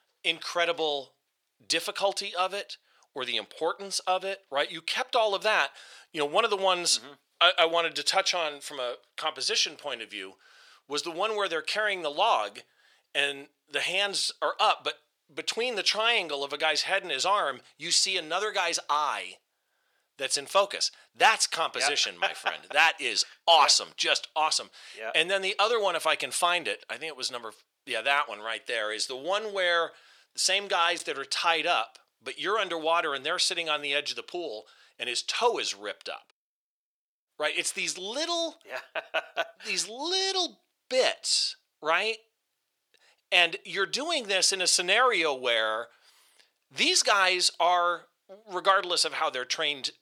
incredible difficulty of it. Or the importance of it, right? You kept all of that. You know, one of the ones mm-hmm. I, I wanted to touch on from a composition point of view was the one where they're carrying the log and the hands are up, but between the triangle of a guy's head and his arm, you see another guy's eye that's in focus. That's composition, yep. my friend. That is awesome, yep. just awesome. Yep. And then the other one, if I can find it, I think it was number, yeah, that one right there is the one where the same guys that are tied up but you're underwater and they're sitting on the edge of the pool and his toe is ripped up right it's these little yeah. these little bits right and you're doing this in a scenario where these guys are regardless of how they're trained